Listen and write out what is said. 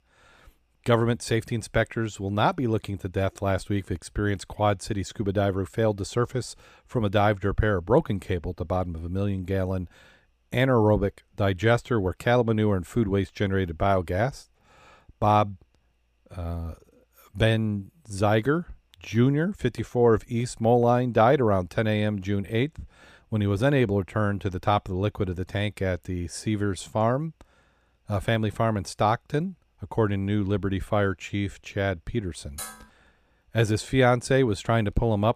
government safety inspectors will not be looking to death last week the experienced quad city scuba diver who failed to surface from a dive to repair a broken cable at the bottom of a million gallon anaerobic digester where cattle manure and food waste generated biogas bob uh, ben zeiger jr 54 of east moline died around 10 a m june 8th when he was unable to return to the top of the liquid of the tank at the seavers farm a family farm in stockton according to new Liberty Fire Chief Chad Peterson. As his fiancée was trying to pull him